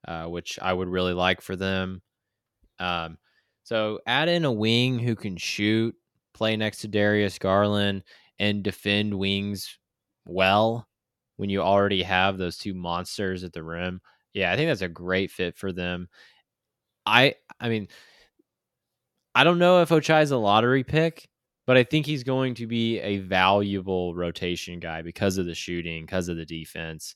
uh, which i would really like for them um, so add in a wing who can shoot play next to darius garland and defend wings well when you already have those two monsters at the rim. Yeah, I think that's a great fit for them. I I mean I don't know if Ochai's is a lottery pick, but I think he's going to be a valuable rotation guy because of the shooting, because of the defense.